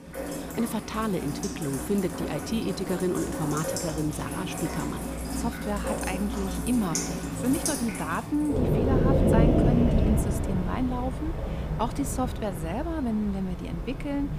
Eine fatale Entwicklung findet die IT Ethikerin und Informatikerin Sarah Spiekermann. Software hat eigentlich immer Fehler. Es sind nicht nur die Daten, die fehlerhaft sein können, die ins System reinlaufen, auch die Software selber, wenn, wenn wir die entwickeln,